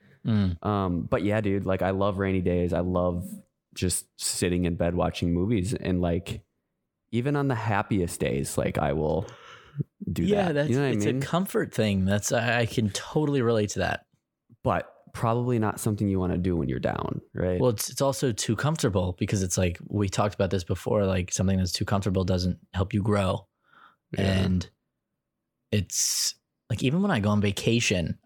Mm. Um, but yeah, dude, like I love rainy days. I love just sitting in bed watching movies and like even on the happiest days, like I will do yeah, that yeah that's you know it's I mean? a comfort thing that's I, I can totally relate to that but probably not something you want to do when you're down right well it's it's also too comfortable because it's like we talked about this before like something that's too comfortable doesn't help you grow yeah. and it's like even when i go on vacation